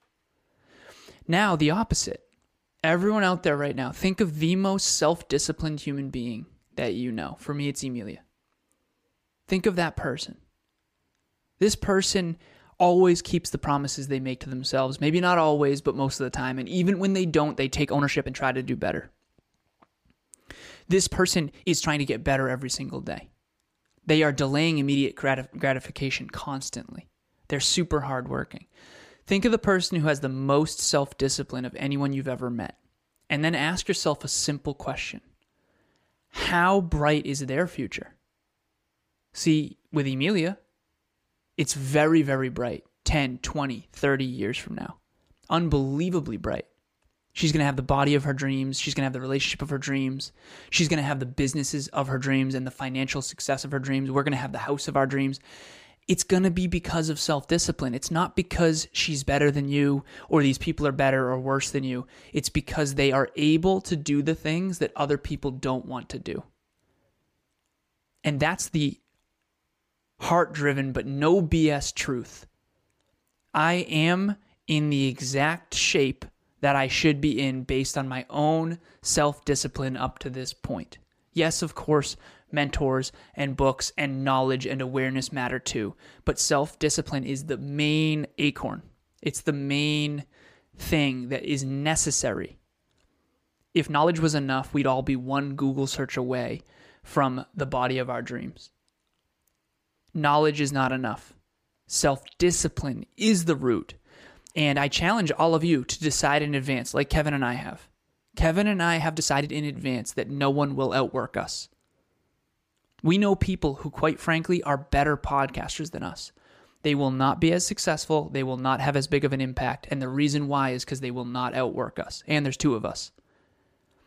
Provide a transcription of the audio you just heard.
Now, the opposite. Everyone out there right now, think of the most self disciplined human being that you know. For me, it's Emilia. Think of that person. This person always keeps the promises they make to themselves, maybe not always, but most of the time. And even when they don't, they take ownership and try to do better. This person is trying to get better every single day. They are delaying immediate grat- gratification constantly, they're super hardworking. Think of the person who has the most self discipline of anyone you've ever met, and then ask yourself a simple question How bright is their future? See, with Emilia, it's very, very bright 10, 20, 30 years from now. Unbelievably bright. She's gonna have the body of her dreams. She's gonna have the relationship of her dreams. She's gonna have the businesses of her dreams and the financial success of her dreams. We're gonna have the house of our dreams. It's going to be because of self discipline. It's not because she's better than you or these people are better or worse than you. It's because they are able to do the things that other people don't want to do. And that's the heart driven but no BS truth. I am in the exact shape that I should be in based on my own self discipline up to this point. Yes, of course. Mentors and books and knowledge and awareness matter too. But self discipline is the main acorn. It's the main thing that is necessary. If knowledge was enough, we'd all be one Google search away from the body of our dreams. Knowledge is not enough, self discipline is the root. And I challenge all of you to decide in advance, like Kevin and I have. Kevin and I have decided in advance that no one will outwork us. We know people who, quite frankly, are better podcasters than us. They will not be as successful. They will not have as big of an impact. And the reason why is because they will not outwork us. And there's two of us.